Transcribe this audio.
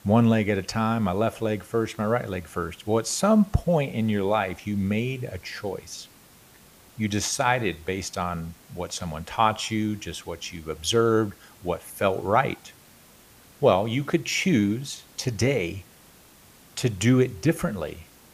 one leg at a time, my left leg first, my right leg first. Well, at some point in your life, you made a choice. You decided based on what someone taught you, just what you've observed, what felt right. Well, you could choose today to do it differently.